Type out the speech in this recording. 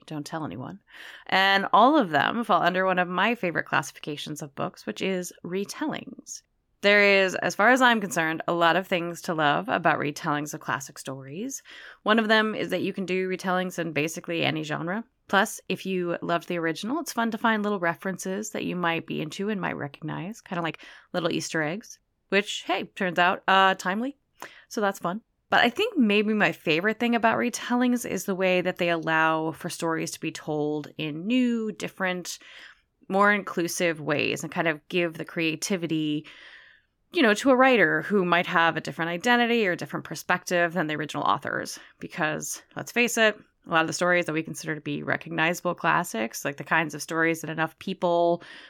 Don't tell anyone. And all of them fall under one of my favorite classifications of books, which is retellings. There is, as far as I'm concerned, a lot of things to love about retellings of classic stories. One of them is that you can do retellings in basically any genre. Plus, if you loved the original, it's fun to find little references that you might be into and might recognize, kind of like little Easter eggs, which, hey, turns out uh, timely. So that's fun but i think maybe my favorite thing about retellings is the way that they allow for stories to be told in new different more inclusive ways and kind of give the creativity you know to a writer who might have a different identity or a different perspective than the original authors because let's face it a lot of the stories that we consider to be recognizable classics like the kinds of stories that enough people